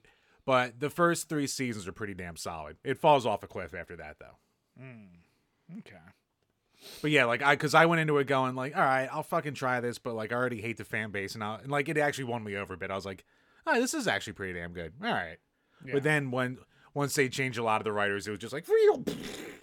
but the first three seasons are pretty damn solid. It falls off a cliff after that, though. Hmm. Okay, but yeah, like I, cause I went into it going like, all right, I'll fucking try this, but like I already hate the fan base, and I, and like it actually won me over a bit. I was like, all oh, right, this is actually pretty damn good. All right, yeah. but then when once they changed a lot of the writers, it was just like real.